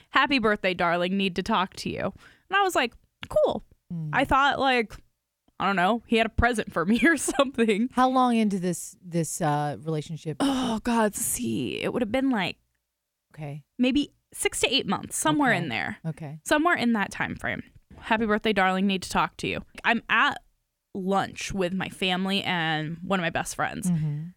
Happy birthday, darling. Need to talk to you. And I was like, "Cool." Mm. I thought like, I don't know, he had a present for me or something. How long into this this uh relationship? Oh god, see. It would have been like okay. Maybe 6 to 8 months somewhere okay. in there. Okay. Somewhere in that time frame. Happy birthday, darling. Need to talk to you. I'm at lunch with my family and one of my best friends,